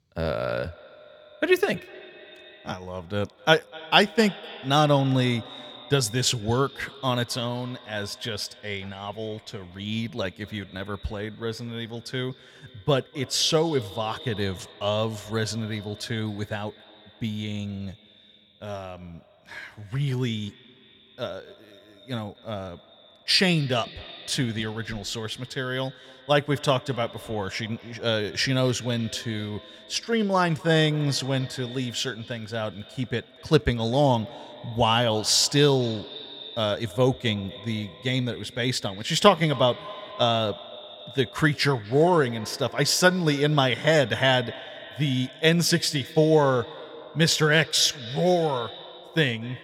Uh, what do you think? I loved it. I I think not only does this work on its own as just a novel to read, like if you'd never played Resident Evil Two, but it's so evocative of Resident Evil Two without being um, really, uh, you know, uh, chained up. To the original source material, like we've talked about before, she uh, she knows when to streamline things, when to leave certain things out, and keep it clipping along while still uh, evoking the game that it was based on. When she's talking about uh, the creature roaring and stuff, I suddenly in my head had the N sixty four Mister X roar thing,